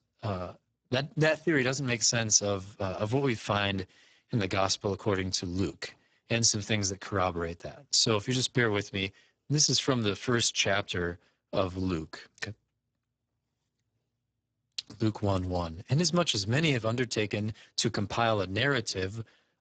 Uh, that, that theory doesn't make sense of, uh, of what we find in the gospel according to Luke and some things that corroborate that. So if you just bear with me, this is from the first chapter of Luke. Okay. Luke 1 1. And as much as many have undertaken to compile a narrative